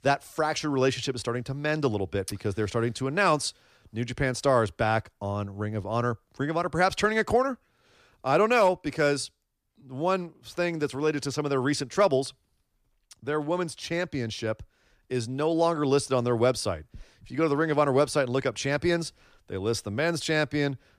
that fractured relationship is starting to mend a little bit because they're starting to announce new japan stars back on ring of honor ring of honor perhaps turning a corner i don't know because one thing that's related to some of their recent troubles their women's championship is no longer listed on their website if you go to the ring of honor website and look up champions they list the men's champion